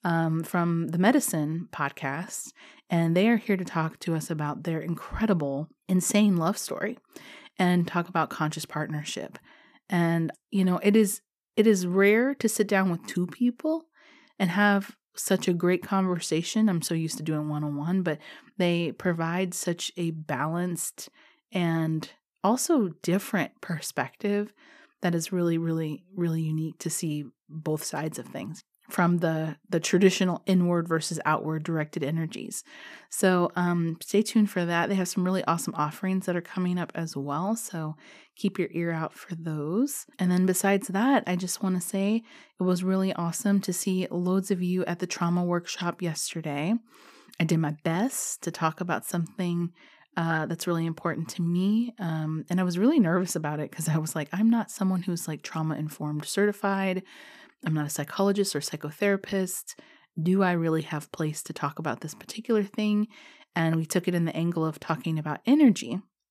um, from the medicine podcast and they are here to talk to us about their incredible insane love story and talk about conscious partnership and you know it is it is rare to sit down with two people and have such a great conversation i'm so used to doing one on one but they provide such a balanced and also different perspective that is really really really unique to see both sides of things from the, the traditional inward versus outward directed energies. So um, stay tuned for that. They have some really awesome offerings that are coming up as well. So keep your ear out for those. And then, besides that, I just wanna say it was really awesome to see loads of you at the trauma workshop yesterday. I did my best to talk about something uh, that's really important to me. Um, and I was really nervous about it because I was like, I'm not someone who's like trauma informed certified. I'm not a psychologist or a psychotherapist. Do I really have place to talk about this particular thing? And we took it in the angle of talking about energy